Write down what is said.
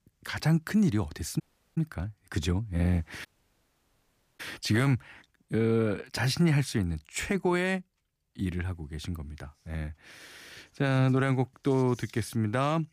가장 큰 일이 어땠습니까 그죠. 예, 지금 어, 자신이 할수 있는 최고의 일을 하고 계신 겁니다. 예, 자, 노래 한곡또 듣겠습니다.